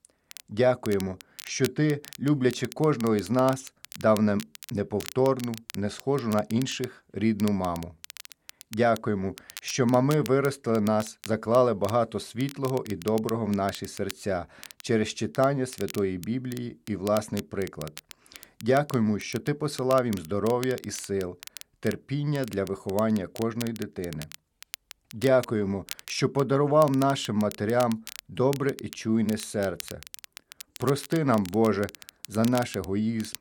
дякуємо, що Ти, люблячи кожного із нас, дав нам неповторну, не схожу на інших рідну маму. Дякуємо, що мами виростили нас, заклали багато світлого і доброго в наші серця через читання Святої Біблії і власний приклад. Дякуємо, що ти посилав їм здоров'я і сил, терпіння для виховання кожної дитини. Дякуємо, що подарував нашим матерям добре і чуйне серце. Прости нам, Боже, за наш егоїзм,